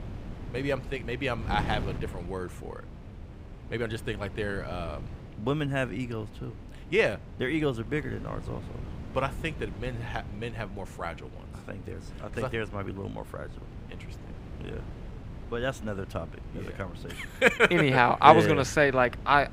Maybe I'm thinking. Maybe I'm. I have a different word for it. Maybe I'm just thinking like they're. Um, women have egos too. Yeah, their egos are bigger than ours, also. But I think that men ha- men have more fragile ones. I think there's I think I, theirs might be a little more fragile. Interesting. Yeah, but that's another topic. Another yeah. conversation. Anyhow, I yeah. was gonna say like